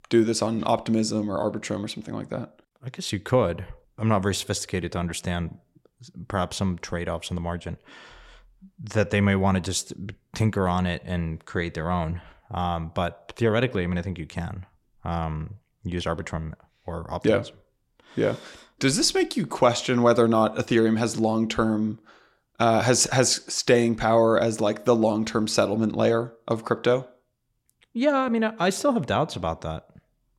Do this on Optimism or Arbitrum or something like that? I guess you could. I'm not very sophisticated to understand perhaps some trade offs on the margin that they may want to just tinker on it and create their own. Um, but theoretically, I mean, I think you can um, use Arbitrum or Optimism. Yeah. yeah. Does this make you question whether or not Ethereum has long term, uh, has, has staying power as like the long term settlement layer of crypto? Yeah. I mean, I still have doubts about that.